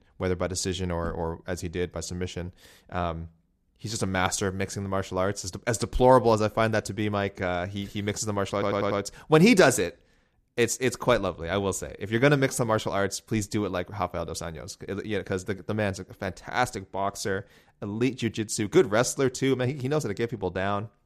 whether by decision or, or as he did by submission. Um, he's just a master of mixing the martial arts. As, de- as deplorable as I find that to be, Mike, uh, he-, he mixes the martial arts. When he does it, it's it's quite lovely, I will say. If you're going to mix the martial arts, please do it like Rafael dos Anjos. Because yeah, the-, the man's a fantastic boxer, elite jiu-jitsu, good wrestler too. Man, he-, he knows how to get people down.